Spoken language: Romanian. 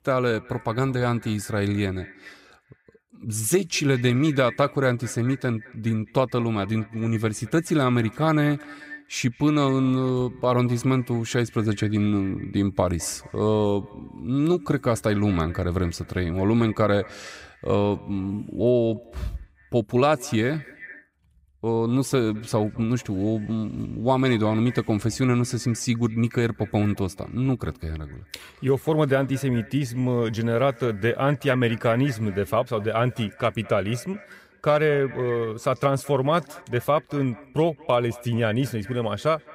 ale propagandei anti-israeliene. Zecile de mii de atacuri antisemite din toată lumea, din universitățile americane și până în arondismentul 16 din, din Paris. Nu cred că asta e lumea în care vrem să trăim. O lume în care o populație... Nu se, sau, nu știu, o, oamenii de o anumită confesiune nu se simt siguri nicăieri pe pământul ăsta. Nu cred că e în regulă. E o formă de antisemitism generată de anti-americanism, de fapt, sau de anticapitalism care uh, s-a transformat, de fapt, în pro-palestinianism, să spunem așa,